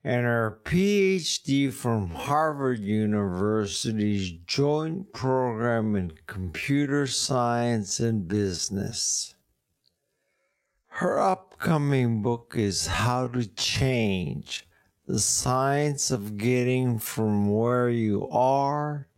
And her Ph.D. from Harvard University's joint program in computer science and business. Her upcoming book is *How to Change: The Science of Getting from Where You Are